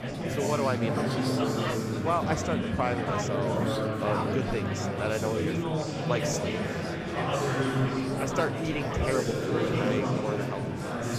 So, what do I mean by that? Well, I start depriving myself. Of good things that I know are good for me, like sleep. I start eating terrible food and I ignore the healthy food.